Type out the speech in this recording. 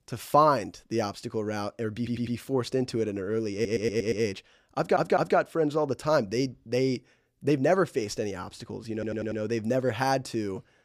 to find the obstacle route or be forced into it at an early age i've got friends all the time they they they've never faced any obstacles you know they've never had to